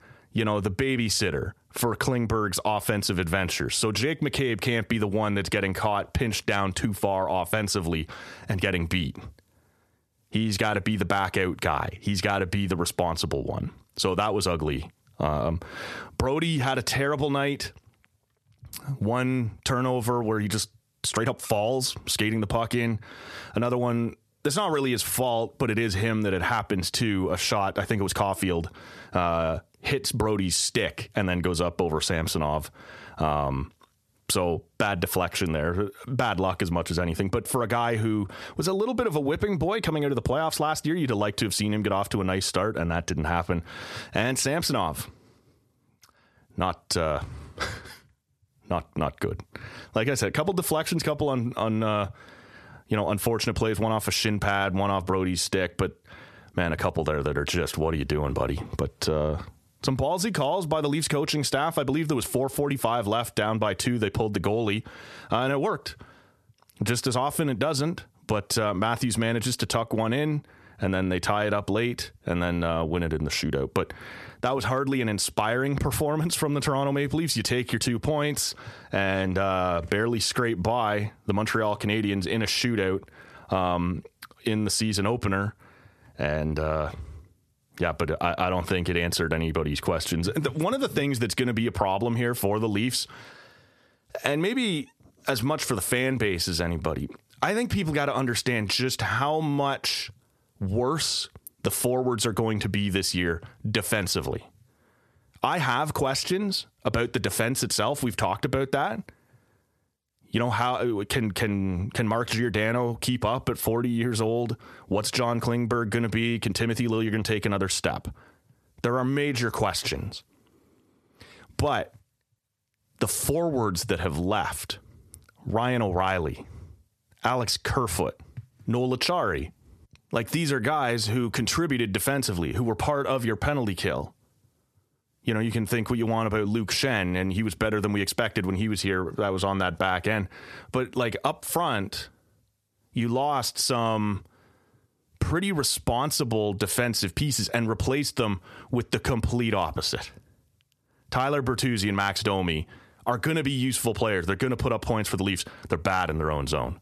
you know, the babysitter for Klingberg's offensive adventures. So Jake McCabe can't be the one that's getting caught, pinched down too far offensively and getting beat. He's got to be the back out guy, he's got to be the responsible one. So that was ugly. Um, Brody had a terrible night, one turnover where he just. Straight up falls, skating the puck in. Another one that's not really his fault, but it is him that it happens to. A shot, I think it was Caulfield, uh, hits Brody's stick and then goes up over Samsonov. Um, so bad deflection there. Bad luck, as much as anything. But for a guy who was a little bit of a whipping boy coming out of the playoffs last year, you'd have liked to have seen him get off to a nice start, and that didn't happen. And Samsonov, not, uh, not, not good. Like I said, a couple deflections, a couple on on uh, you know unfortunate plays. One off a shin pad, one off Brody's stick. But man, a couple there that are just what are you doing, buddy? But uh, some palsy calls by the Leafs coaching staff. I believe there was 4:45 left, down by two. They pulled the goalie, uh, and it worked. Just as often it doesn't. But uh, Matthews manages to tuck one in, and then they tie it up late, and then uh, win it in the shootout. But that was hardly an inspiring performance from the Toronto Maple Leafs. You take your two points. And uh, barely scraped by the Montreal Canadiens in a shootout um, in the season opener. And uh, yeah, but I, I don't think it answered anybody's questions. And th- one of the things that's going to be a problem here for the Leafs, and maybe as much for the fan base as anybody, I think people got to understand just how much worse the forwards are going to be this year defensively. I have questions. About the defense itself, we've talked about that. You know, how can, can can Mark Giordano keep up at 40 years old? What's John Klingberg gonna be? Can Timothy Lilley gonna take another step? There are major questions. But the forwards that have left Ryan O'Reilly, Alex Kerfoot, Noel Achari, like these are guys who contributed defensively, who were part of your penalty kill. You know, you can think what you want about Luke Shen, and he was better than we expected when he was here. That was on that back end. But, like, up front, you lost some pretty responsible defensive pieces and replaced them with the complete opposite. Tyler Bertuzzi and Max Domi are going to be useful players. They're going to put up points for the Leafs. They're bad in their own zone.